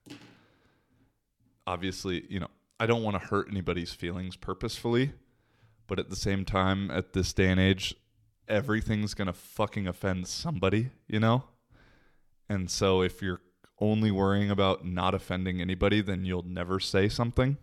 Obviously, you know, I don't want to hurt anybody's feelings purposefully. But at the same time, at this day and age, everything's going to fucking offend somebody, you know? And so if you're only worrying about not offending anybody, then you'll never say something.